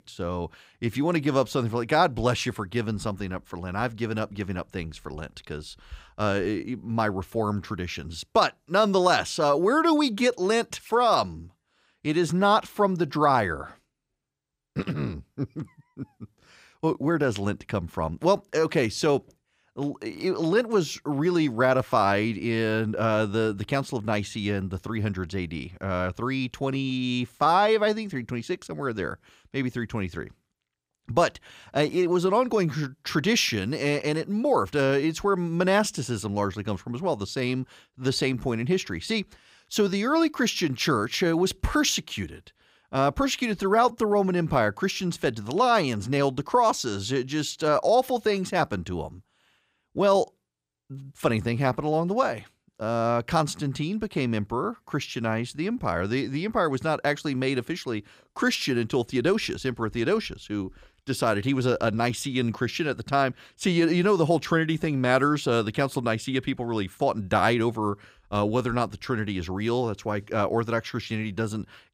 So if you want to give up something for Lent, like, God bless you for giving something up for Lent. I've given up giving up things for Lent because uh, my reform traditions. But nonetheless, uh, where do we get Lent from? It is not from the dryer. where does Lent come from? Well, okay, so. Lent was really ratified in uh, the, the Council of Nicaea in the 300s AD, uh, 325, I think, 326, somewhere there, maybe 323. But uh, it was an ongoing tr- tradition, and, and it morphed. Uh, it's where monasticism largely comes from as well. The same the same point in history. See, so the early Christian Church uh, was persecuted, uh, persecuted throughout the Roman Empire. Christians fed to the lions, nailed to crosses. It just uh, awful things happened to them. Well, funny thing happened along the way. Uh, Constantine became emperor, Christianized the empire. the The empire was not actually made officially Christian until Theodosius, Emperor Theodosius, who decided he was a, a Nicene Christian at the time. See, you, you know, the whole Trinity thing matters. Uh, the Council of Nicaea people really fought and died over uh, whether or not the Trinity is real. That's why uh, Orthodox Christianity doesn't